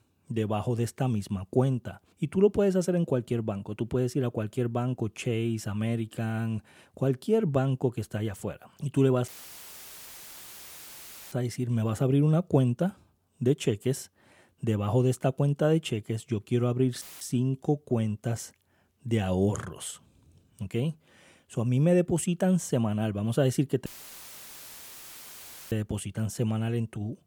debajo de esta misma cuenta y tú lo puedes hacer en cualquier banco tú puedes ir a cualquier banco Chase American cualquier banco que está allá afuera y tú le vas a decir me vas a abrir una cuenta de cheques debajo de esta cuenta de cheques yo quiero abrir cinco cuentas de ahorros ok so a mí me depositan semanal vamos a decir que te depositan semanal en tu